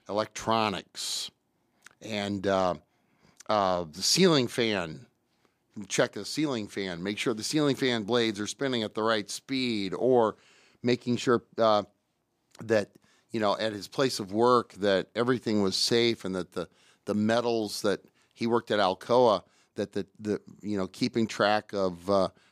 electronics and uh, uh, the ceiling fan check the ceiling fan make sure the ceiling fan blades are spinning at the right speed or making sure uh, that you know at his place of work that everything was safe and that the, the metals that he worked at alcoa that the, the you know keeping track of uh,